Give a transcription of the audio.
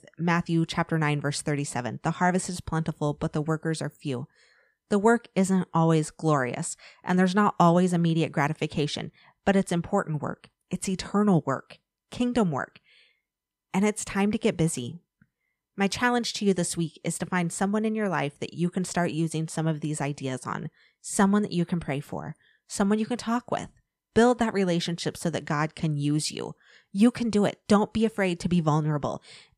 matthew chapter nine verse thirty seven the harvest is plentiful but the workers are few. The work isn't always glorious, and there's not always immediate gratification, but it's important work. It's eternal work, kingdom work, and it's time to get busy. My challenge to you this week is to find someone in your life that you can start using some of these ideas on, someone that you can pray for, someone you can talk with. Build that relationship so that God can use you. You can do it. Don't be afraid to be vulnerable.